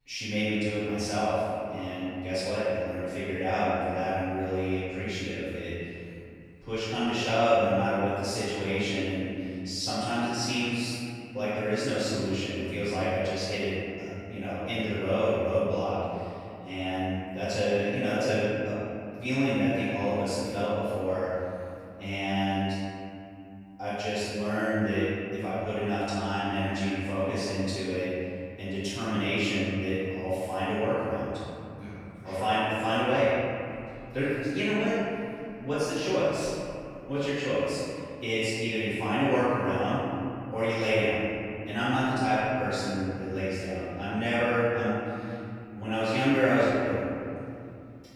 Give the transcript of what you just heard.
she made me do it myself and guess what you learn to figure it out and for that I'm really appreciative that push come to shove no matter what the situation and sometimes it seems like there is no solution it feels like i've just hit a, you know into the road a roadblock and that's a you know that's a, a feeling that i think all of us have felt before and i've just learned that if i put enough time and energy and focus into it and determination that i'll find a workaround yeah, for I'll sure. find find a way. There, you know what? What's the choice? What's your choice? It's either you find a workaround or you lay down. And I'm not the type of person that lays down. I'm never. I'm. When I was younger, I was a quitter.